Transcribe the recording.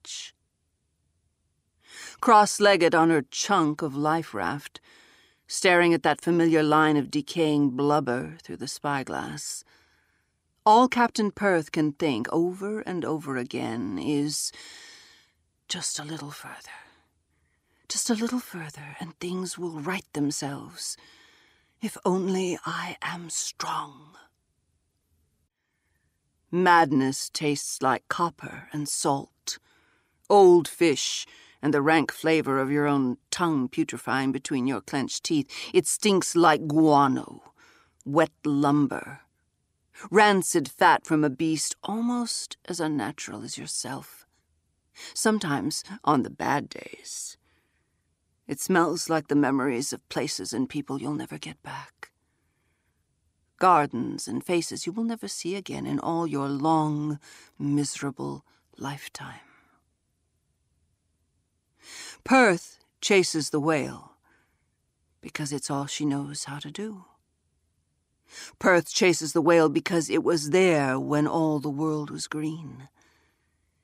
Cross-legged on her chunk of life raft Staring at that familiar line of decaying blubber through the spyglass, all Captain Perth can think over and over again is just a little further, just a little further, and things will right themselves if only I am strong. Madness tastes like copper and salt, old fish. And the rank flavor of your own tongue putrefying between your clenched teeth, it stinks like guano, wet lumber, rancid fat from a beast almost as unnatural as yourself. Sometimes on the bad days, it smells like the memories of places and people you'll never get back, gardens and faces you will never see again in all your long, miserable lifetime. Perth chases the whale because it's all she knows how to do. Perth chases the whale because it was there when all the world was green,